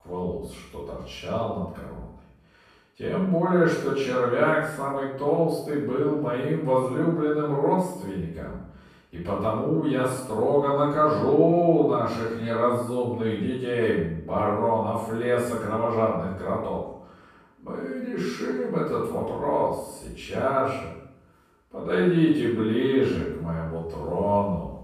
волос, что торчал над короной. — Тем более, что червяк самый толстый был моим возлюбленным родственником, и потому я строго накажу наших неразумных детей, баронов леса кровожадных кротов. Мы решим этот вопрос сейчас же. Подойдите ближе к моему трону,